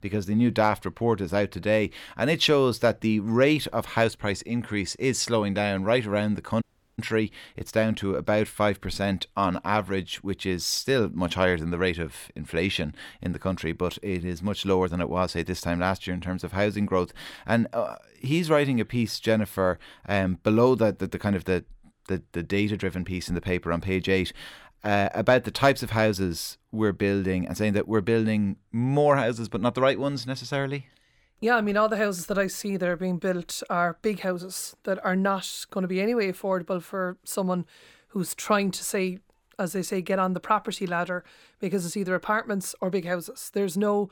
because the new daft report is out today and it shows that the rate of house price increase is slowing down right around the country it's down to about 5% on average which is still much higher than the rate of inflation in the country but it is much lower than it was say this time last year in terms of housing growth and uh, He's writing a piece, Jennifer. Um, below that, the, the kind of the, the the data-driven piece in the paper on page eight uh, about the types of houses we're building and saying that we're building more houses, but not the right ones necessarily. Yeah, I mean, all the houses that I see that are being built are big houses that are not going to be anyway affordable for someone who's trying to say, as they say, get on the property ladder, because it's either apartments or big houses. There's no